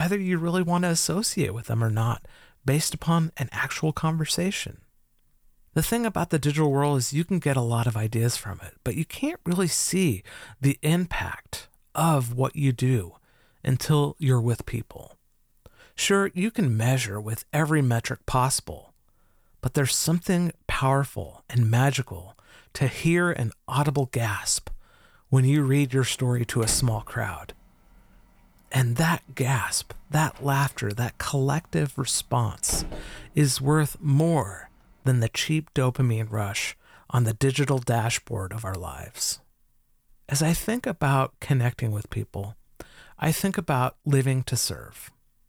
you really want to associate with them or not based upon an actual conversation. The thing about the digital world is you can get a lot of ideas from it, but you can't really see the impact of what you do until you're with people. Sure, you can measure with every metric possible, but there's something powerful and magical to hear an audible gasp when you read your story to a small crowd. And that gasp, that laughter, that collective response is worth more than the cheap dopamine rush on the digital dashboard of our lives. As I think about connecting with people, I think about living to serve.